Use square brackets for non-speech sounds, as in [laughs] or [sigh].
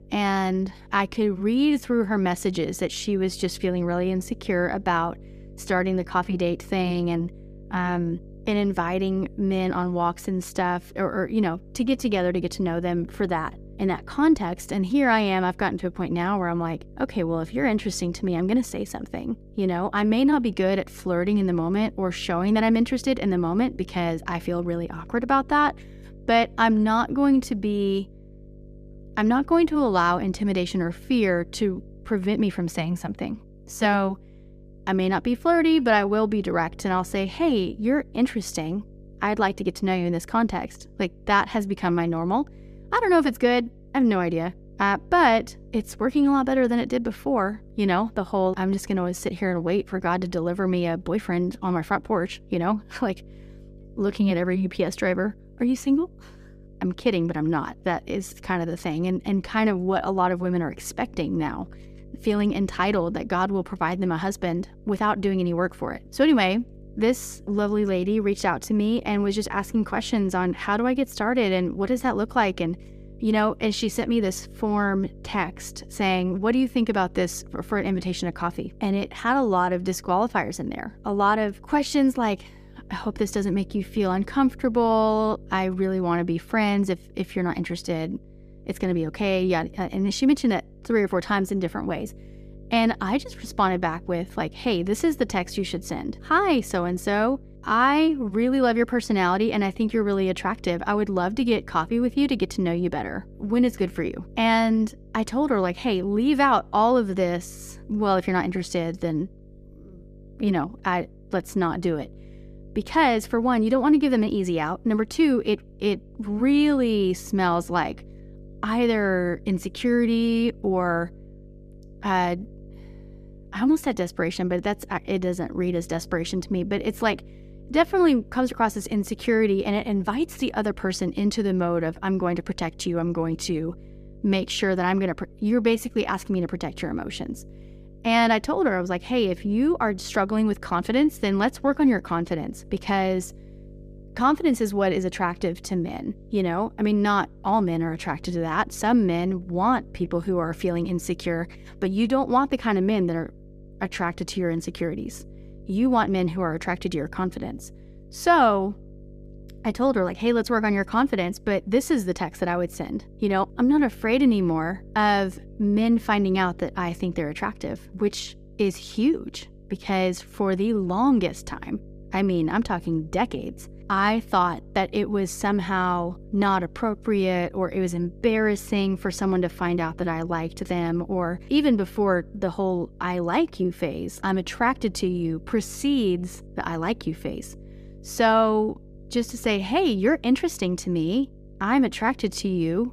and I could read through her messages that she was just feeling really insecure about starting the coffee date thing and um and inviting men on walks and stuff or, or you know to get together to get to know them for that in that context and here i am i've gotten to a point now where i'm like okay well if you're interesting to me i'm going to say something you know i may not be good at flirting in the moment or showing that i'm interested in the moment because i feel really awkward about that but i'm not going to be i'm not going to allow intimidation or fear to prevent me from saying something so I may not be flirty, but I will be direct and I'll say, "Hey, you're interesting. I'd like to get to know you in this context." Like that has become my normal. I don't know if it's good. I have no idea. Uh, but it's working a lot better than it did before, you know, the whole I'm just going to always sit here and wait for God to deliver me a boyfriend on my front porch, you know? [laughs] like looking at every UPS driver, "Are you single?" I'm kidding, but I'm not. That is kind of the thing and, and kind of what a lot of women are expecting now feeling entitled that God will provide them a husband without doing any work for it so anyway this lovely lady reached out to me and was just asking questions on how do I get started and what does that look like and you know and she sent me this form text saying what do you think about this for, for an invitation to coffee and it had a lot of disqualifiers in there a lot of questions like I hope this doesn't make you feel uncomfortable I really want to be friends if if you're not interested it's gonna be okay yeah and she mentioned that three or four times in different ways. And I just responded back with like, hey, this is the text you should send. Hi, so and so. I really love your personality and I think you're really attractive. I would love to get coffee with you to get to know you better when it's good for you. And I told her like, hey, leave out all of this. Well, if you're not interested, then you know, I let's not do it. Because for one, you don't want to give them an easy out. Number two, it it really smells like, Either insecurity or uh, I almost said desperation, but that's it, doesn't read as desperation to me. But it's like definitely comes across as insecurity and it invites the other person into the mode of I'm going to protect you. I'm going to make sure that I'm going to, pr- you're basically asking me to protect your emotions. And I told her, I was like, hey, if you are struggling with confidence, then let's work on your confidence because. Confidence is what is attractive to men. You know, I mean, not all men are attracted to that. Some men want people who are feeling insecure, but you don't want the kind of men that are attracted to your insecurities. You want men who are attracted to your confidence. So I told her, like, hey, let's work on your confidence. But this is the text that I would send. You know, I'm not afraid anymore of men finding out that I think they're attractive, which is huge because for the longest time, I mean, I'm talking decades. I thought that it was somehow not appropriate or it was embarrassing for someone to find out that I liked them, or even before the whole I like you phase, I'm attracted to you, precedes the I like you phase. So, just to say, hey, you're interesting to me. I'm attracted to you.